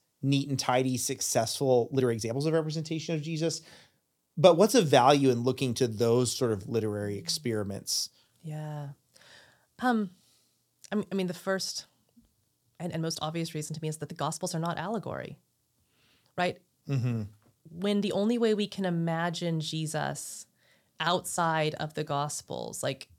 neat and tidy, successful literary examples of representation of Jesus? But what's the value in looking to those sort of literary experiments? Yeah. Um i mean the first and, and most obvious reason to me is that the gospels are not allegory right mm-hmm. when the only way we can imagine jesus outside of the gospels like